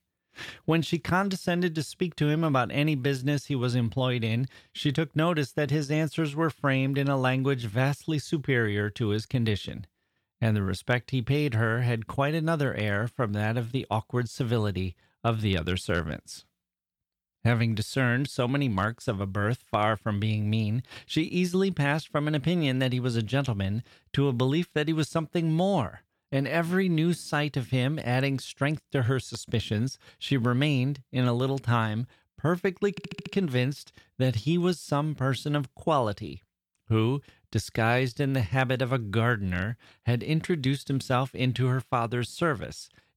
When she condescended to speak to him about any business he was employed in, she took notice that his answers were framed in a language vastly superior to his condition, and the respect he paid her had quite another air from that of the awkward civility of the other servants. Having discerned so many marks of a birth far from being mean, she easily passed from an opinion that he was a gentleman to a belief that he was something more; and every new sight of him adding strength to her suspicions, she remained, in a little time, perfectly convinced that he was some person of quality, who, disguised in the habit of a gardener, had introduced himself into her father's service,